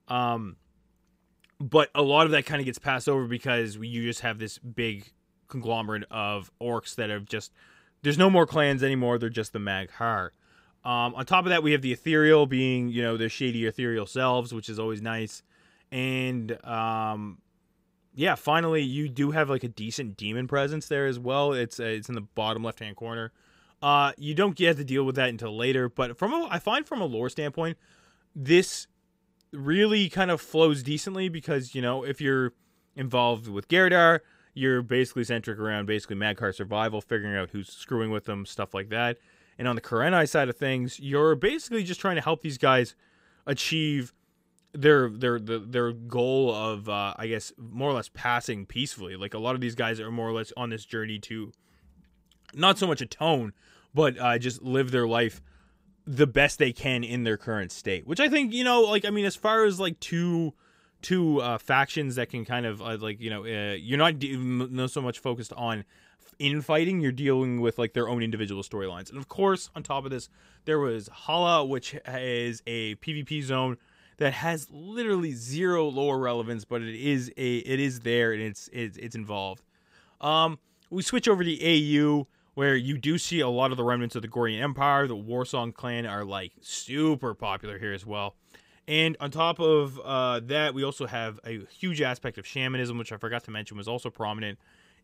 Um, but a lot of that kind of gets passed over because you just have this big conglomerate of orcs that have just... There's no more clans anymore. They're just the Maghar. Um, on top of that, we have the Ethereal, being you know the shady Ethereal selves, which is always nice. And um, yeah, finally, you do have like a decent demon presence there as well. It's, it's in the bottom left hand corner. Uh, you don't get to deal with that until later. But from a, I find from a lore standpoint, this really kind of flows decently because you know if you're involved with Gerdar you're basically centric around basically Mad Car Survival, figuring out who's screwing with them, stuff like that. And on the Karanai side of things, you're basically just trying to help these guys achieve their their their goal of, uh, I guess, more or less passing peacefully. Like, a lot of these guys are more or less on this journey to not so much atone, but uh, just live their life the best they can in their current state. Which I think, you know, like, I mean, as far as, like, two – Two uh, factions that can kind of uh, like you know uh, you're not, de- m- not so much focused on infighting. You're dealing with like their own individual storylines, and of course, on top of this, there was Hala, which is a PvP zone that has literally zero lore relevance, but it is a it is there and it's it's, it's involved. Um, we switch over to AU where you do see a lot of the remnants of the Gorian Empire. The Warsong Clan are like super popular here as well. And on top of uh, that, we also have a huge aspect of shamanism, which I forgot to mention, was also prominent